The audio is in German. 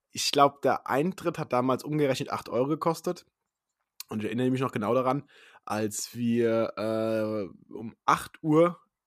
ich glaube, der Eintritt hat damals umgerechnet 8 Euro gekostet. Und ich erinnere mich noch genau daran, als wir äh, um 8 Uhr